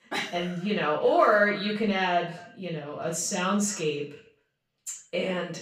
And you know, or you can add, you know, a soundscape and